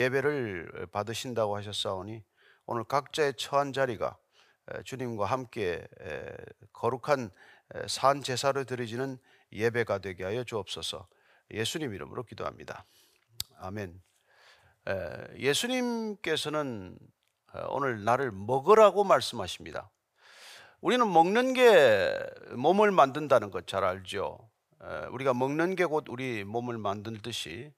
받으신다고 하셨사오니 오늘 각자의 처한 자리가 주님과 함께 거룩한 산 제사를 드리지는 예배가 되게 하여 주옵소서. 예수님 이름으로 기도합니다. 아멘. 예수님께서는 오늘 나를 먹으라고 말씀하십니다. 우리는 먹는 게 몸을 만든다는 것잘 알죠? 우리가 먹는 게곧 우리 몸을 만들듯이